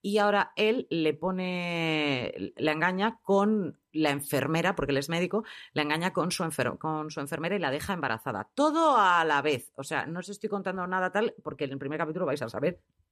y ahora él le pone, le engaña con la enfermera, porque él es médico, le engaña con su enfer- con su enfermera y la deja embarazada. Todo a la vez. O sea, no os estoy contando nada tal, porque en el primer capítulo vais a saber